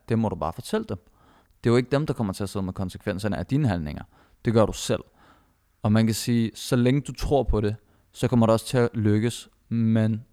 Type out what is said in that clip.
Det må du bare fortælle dem. Det er jo ikke dem, der kommer til at sidde med konsekvenserne af dine handlinger. Det gør du selv. Og man kan sige, så længe du tror på det, så kommer det også til at lykkes. Men